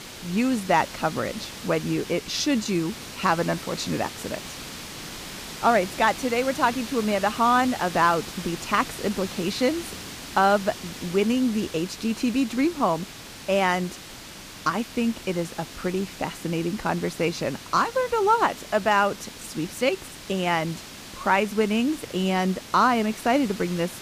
use that coverage when you it should you have an unfortunate accident all right scott today we're talking to amanda hahn about the tax implications of winning the hgtv dream home and I think it is a pretty fascinating conversation. I learned a lot about sweepstakes and prize winnings, and I am excited to bring this